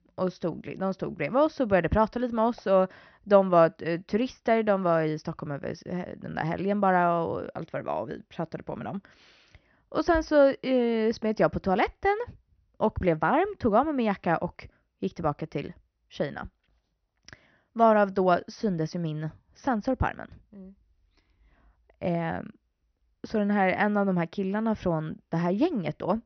Och stod, de stod bredvid oss och började prata lite med oss. Och de var t- turister, de var i Stockholm över den där helgen bara och allt var det var och vi pratade på med dem. Och sen så uh, smet jag på toaletten och blev varm, tog av mig min jacka och gick tillbaka till Kina Varav då Syndes ju min sensor på mm. Eh, så den här, en av de här killarna från det här gänget då,